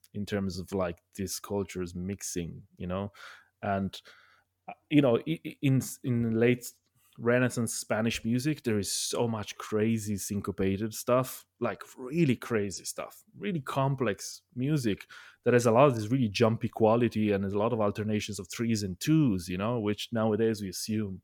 in terms of like this cultures mixing you know and you know in in late renaissance spanish music there is so much crazy syncopated stuff like really crazy stuff really complex music that has a lot of this really jumpy quality and has a lot of alternations of threes and twos you know which nowadays we assume